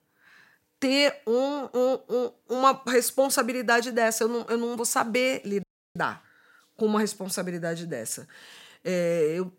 Ter um, um, um, uma responsabilidade dessa, eu não, eu não vou saber lidar com uma responsabilidade dessa. É, eu,